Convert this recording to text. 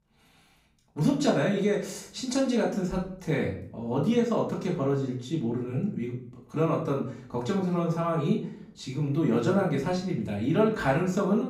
무섭잖아요? 이게 신천지 같은 사태, 어디에서 어떻게 벌어질지 모르는 위급, 그런 어떤 걱정스러운 상황이 지금도 여전한 게 사실입니다. 이럴 가능성은